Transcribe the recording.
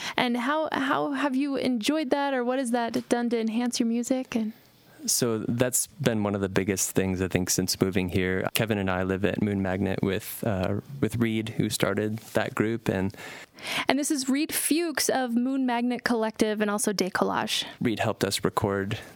and how how have you enjoyed that or what has that done to enhance your music and so that's been one of the biggest things I think since moving here Kevin and I live at moon magnet with uh, with Reed who started that group and and this is Reed Fuchs of Moon Magnet Collective and also Decollage. Reed helped us record